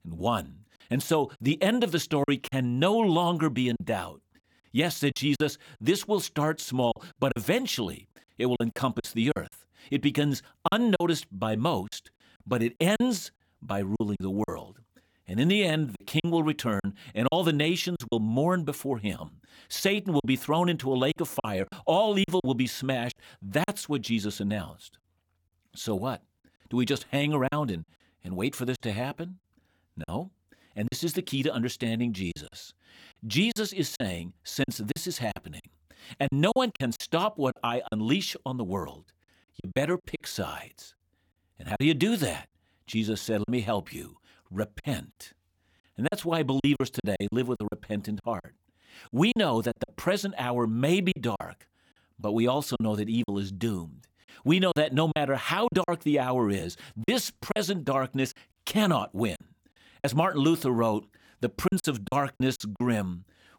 and won. And so the end of the story can no longer be in doubt. Yes, said Jesus, this will start small, but eventually it will encompass the earth. It begins unnoticed by most, but it ends by ruling the world. And in the end, the king will return, and all the nations will mourn before him. Satan will be thrown into a lake of fire. All evil will be smashed. That's what Jesus announced. So what? Do we just hang around and, and wait for this to happen? No. And this is the key to understanding Jesus. Jesus is saying, since this is happening, and no one can stop what I unleash on the world, you better pick sides. And how do you do that? Jesus said, let me help you. Repent. And that's why believers today live with a repentant heart. We know that the present hour may be dark, but we also know that evil is doomed. We know that no matter how dark the hour is, this present darkness cannot win. As Martin Luther wrote, the prince of darkness grim,